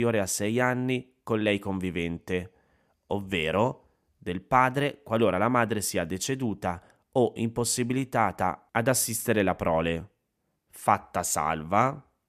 a 6 anni con lei convivente, ovvero del padre qualora la madre sia deceduta o impossibilitata ad assistere la prole. Fatta salva,